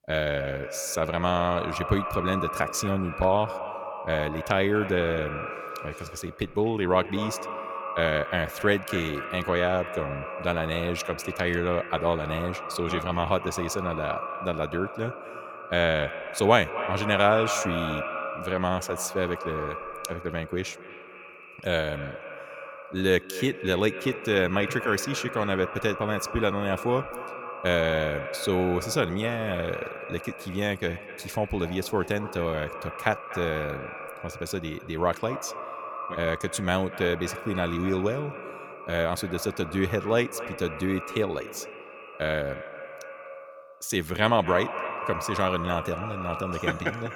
Euh, ça vraiment, j'ai pas eu de problème de traction nulle part, euh, les tires de, ouais, qu'est-ce que c'est, Pitbull les rock Beast, euh, un thread qui est incroyable comme dans la neige comme ces tires là adorent la neige so ouais. j'ai vraiment hâte d'essayer ça dans la, dans la dirt là, euh, so ouais en général je suis vraiment satisfait avec le, avec le Vanquish euh, le kit, le light kit My Trick RC, je sais qu'on avait peut-être parlé un petit peu la dernière fois euh, so c'est ça le mien euh, le kit qui vient que, qui font pour le VS410 t'as as quatre euh, comment s'appelle ça des, des rock lights oui. euh, que tu mount euh, basically dans les wheel wells euh, ensuite de ça t'as deux headlights puis t'as deux tail lights euh, c'est vraiment bright comme c'est genre une lanterne une lanterne de camping là,